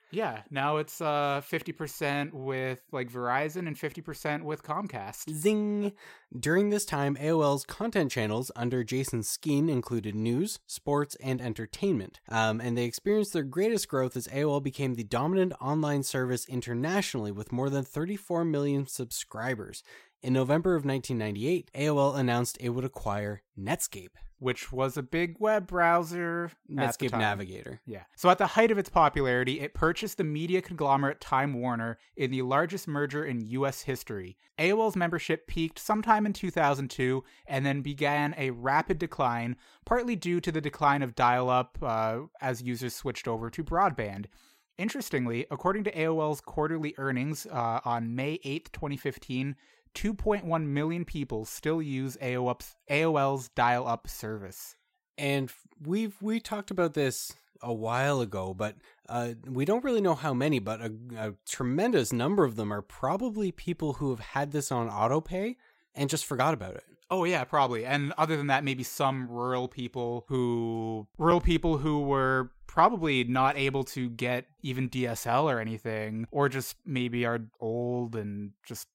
Yeah, now it's uh, 50% with like Verizon and 50% with Comcast. Zing! During this time, AOL's content channels under Jason Skeen included news, sports, and entertainment. Um, and they experienced their greatest growth as AOL became the dominant online service internationally with more than 34 million subscribers. In November of 1998, AOL announced it would acquire Netscape. Which was a big web browser. Netscape Navigator. Yeah. So at the height of its popularity, it purchased the media conglomerate Time Warner in the largest merger in US history. AOL's membership peaked sometime in 2002 and then began a rapid decline, partly due to the decline of dial up uh, as users switched over to broadband. Interestingly, according to AOL's quarterly earnings uh, on May 8th, 2015, 2.1 million people still use AOL's, AOL's dial-up service, and we we talked about this a while ago. But uh, we don't really know how many, but a, a tremendous number of them are probably people who have had this on autopay and just forgot about it. Oh yeah, probably. And other than that maybe some rural people who rural people who were probably not able to get even DSL or anything or just maybe are old and just